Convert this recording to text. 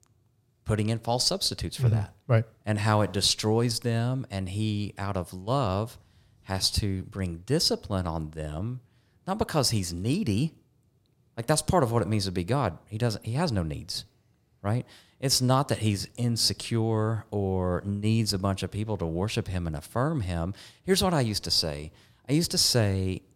putting in false substitutes for mm-hmm. that. Right. And how it destroys them and he out of love has to bring discipline on them, not because he's needy. Like that's part of what it means to be God. He doesn't he has no needs, right? It's not that he's insecure or needs a bunch of people to worship him and affirm him. Here's what I used to say: I used to say